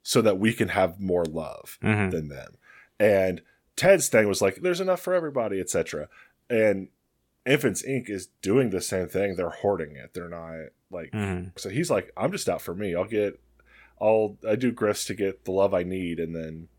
so that we can have more love mm-hmm. than them and ted's thing was like there's enough for everybody etc and infants inc is doing the same thing they're hoarding it they're not like mm-hmm. so he's like i'm just out for me i'll get i'll i do griffs to get the love i need and then